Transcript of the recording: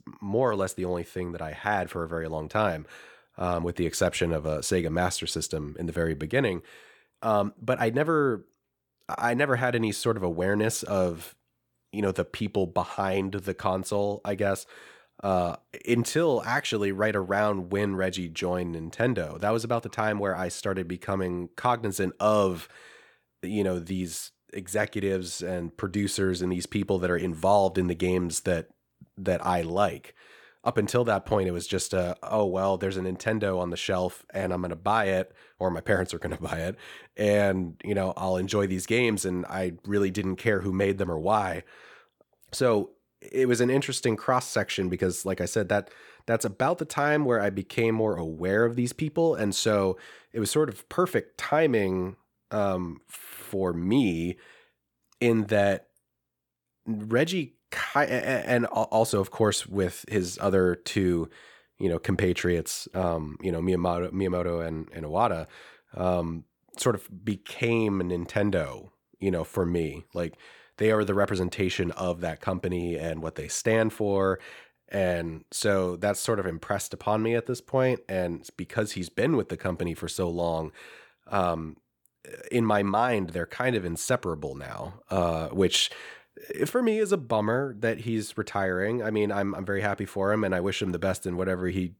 more or less the only thing that I had for a very long time, um, with the exception of a Sega Master System in the very beginning. Um, but I never, I never had any sort of awareness of, you know, the people behind the console. I guess. Uh, until actually, right around when Reggie joined Nintendo, that was about the time where I started becoming cognizant of, you know, these executives and producers and these people that are involved in the games that that I like. Up until that point, it was just a, oh well, there's a Nintendo on the shelf, and I'm going to buy it, or my parents are going to buy it, and you know, I'll enjoy these games, and I really didn't care who made them or why. So it was an interesting cross section because like I said, that that's about the time where I became more aware of these people. And so it was sort of perfect timing um, for me in that Reggie and also of course with his other two, you know, compatriots um, you know, Miyamoto, Miyamoto and, and Iwata, um, sort of became Nintendo, you know, for me, like, they are the representation of that company and what they stand for. And so that's sort of impressed upon me at this point. And because he's been with the company for so long, um, in my mind, they're kind of inseparable now, uh, which for me is a bummer that he's retiring. I mean, I'm, I'm very happy for him and I wish him the best in whatever he